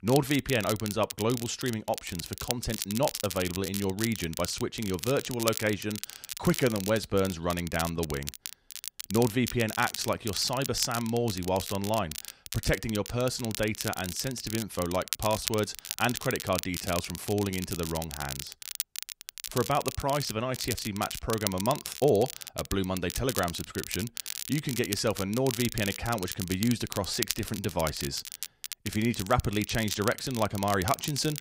NordVPN opens up global streaming options for content not available in your region by switching your virtual location quicker than Wesburn's running down the wing. NordVPN acts like your cyber Sam Morsey whilst online, protecting your personal data and sensitive info like passwords and credit card details from falling into the wrong hands. For about the price of an ITFC match program a month or a Blue Monday Telegram subscription, you can get yourself a NordVPN account which can be used across six different devices. If you need to rapidly change direction like Amari Hutchinson,